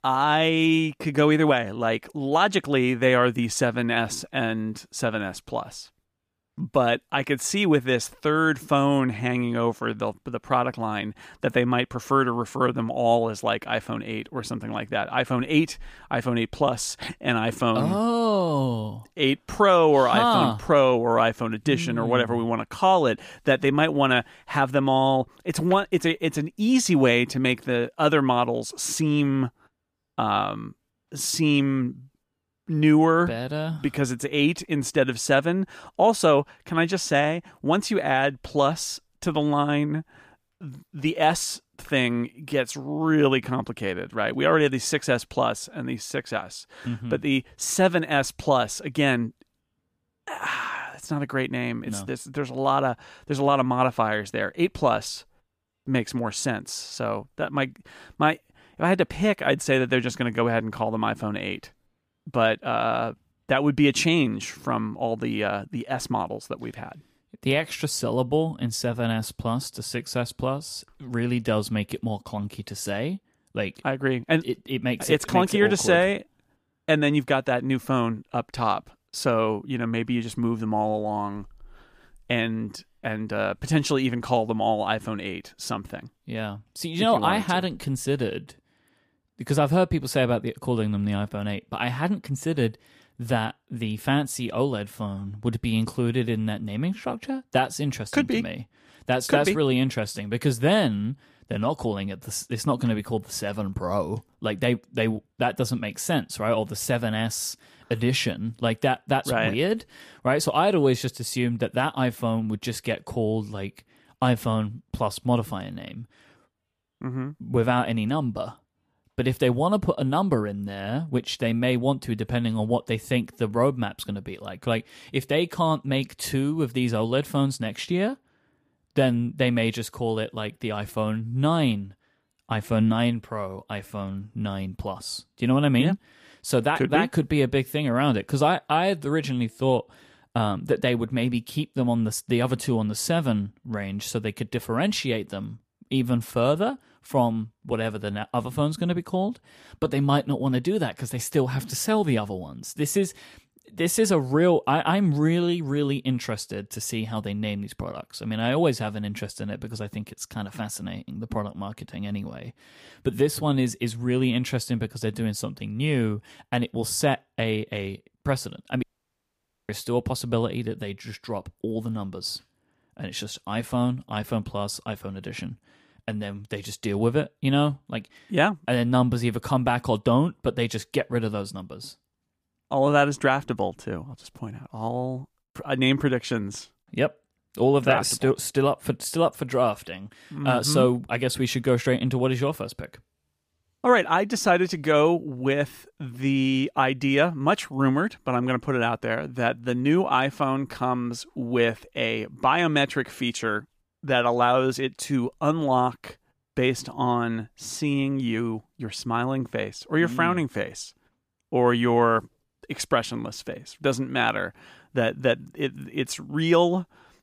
i could go either way like logically they are the 7s and 7s plus but I could see with this third phone hanging over the, the product line that they might prefer to refer them all as like iPhone 8 or something like that iPhone 8, iPhone 8 plus and iPhone oh. 8 Pro or huh. iPhone Pro or iPhone Edition or whatever we want to call it that they might want to have them all it's one it's a, it's an easy way to make the other models seem um, seem better newer Better. because it's eight instead of seven. Also, can I just say once you add plus to the line, the S thing gets really complicated, right? We already have these 6S Plus and the 6S. Mm-hmm. But the 7S plus again, ah, it's not a great name. It's no. this there's a lot of there's a lot of modifiers there. Eight plus makes more sense. So that my my if I had to pick I'd say that they're just going to go ahead and call them iPhone eight. But uh, that would be a change from all the uh, the S models that we've had. The extra syllable in 7s plus to 6s plus really does make it more clunky to say like I agree. and it, it makes it, it's it makes clunkier it to say. and then you've got that new phone up top. So you know maybe you just move them all along and and uh, potentially even call them all iPhone 8 something. Yeah. See, so, you know, you I hadn't it. considered because I've heard people say about the, calling them the iPhone 8 but I hadn't considered that the fancy OLED phone would be included in that naming structure that's interesting Could to be. me that's Could that's be. really interesting because then they're not calling it the, it's not going to be called the 7 Pro like they they that doesn't make sense right or the 7S edition like that that's right. weird right so I'd always just assumed that that iPhone would just get called like iPhone plus modifier name mm-hmm. without any number but if they want to put a number in there, which they may want to, depending on what they think the roadmap's going to be like, like if they can't make two of these OLED phones next year, then they may just call it like the iPhone 9, iPhone 9 Pro, iPhone 9 Plus. Do you know what I mean? Yeah. So that could that be. could be a big thing around it because I I had originally thought um, that they would maybe keep them on the the other two on the seven range, so they could differentiate them even further from whatever the other phone's going to be called but they might not want to do that because they still have to sell the other ones this is this is a real I, i'm really really interested to see how they name these products i mean i always have an interest in it because i think it's kind of fascinating the product marketing anyway but this one is is really interesting because they're doing something new and it will set a, a precedent i mean there is still a possibility that they just drop all the numbers and it's just iPhone, iPhone Plus, iPhone Edition, and then they just deal with it, you know, like yeah. And then numbers either come back or don't, but they just get rid of those numbers. All of that is draftable too. I'll just point out all uh, name predictions. Yep, all of that is still up for still up for drafting. Mm-hmm. Uh, so I guess we should go straight into what is your first pick. All right, I decided to go with the idea, much rumored, but I'm going to put it out there that the new iPhone comes with a biometric feature that allows it to unlock based on seeing you your smiling face or your mm. frowning face or your expressionless face, doesn't matter that that it, it's real